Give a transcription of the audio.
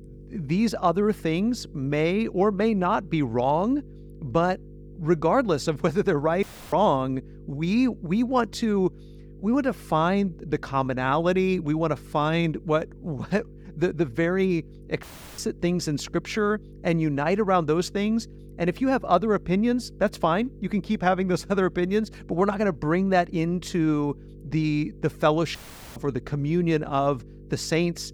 these other things may or may not be wrong, but regardless of whether they're right wrong, we we want to." We want to find the commonality. We want to find what, what the the very explicit things in Scripture, and unite around those things. And if you have other opinions, that's fine. You can keep having those other opinions, but we're not going to bring that into the the fellowship of or the communion of the saints,